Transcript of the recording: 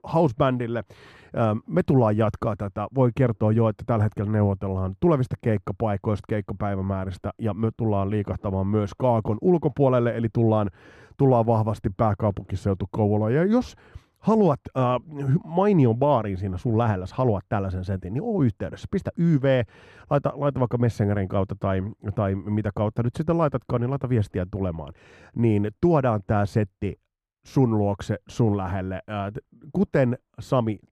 Housebandille. Me tullaan jatkaa tätä. Voi kertoa jo, että tällä hetkellä neuvotellaan tulevista keikkapaikoista, keikkapäivämääristä. Ja me tullaan liikahtamaan myös Kaakon ulkopuolelle. Eli tullaan, tullaan vahvasti pääkaupunkiseutu Kouvolaan. Ja jos haluat äh, mainion baarin siinä sun lähellä, jos haluat tällaisen setin, niin oo yhteydessä. Pistä YV, laita, laita, vaikka Messengerin kautta tai, tai mitä kautta nyt sitten laitatkaan, niin laita viestiä tulemaan. Niin tuodaan tämä setti sun luokse, sun lähelle. Äh, kuten Sami